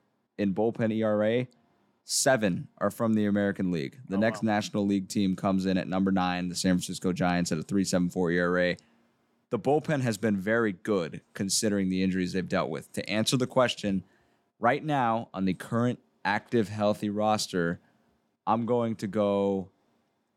in bullpen ERA, seven are from the American League. The oh, next wow. National League team comes in at number nine, the San Francisco Giants at a three seven four ERA. The bullpen has been very good considering the injuries they've dealt with. To answer the question right now on the current Active healthy roster. I'm going to go